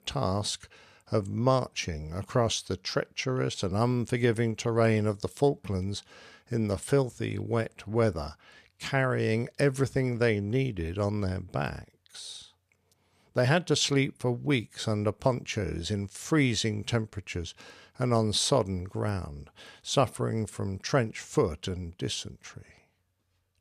task of marching across the treacherous and unforgiving terrain of the Falklands in the filthy wet weather, carrying everything they needed on their backs. They had to sleep for weeks under ponchos in freezing temperatures and on sodden ground, suffering from trench foot and dysentery.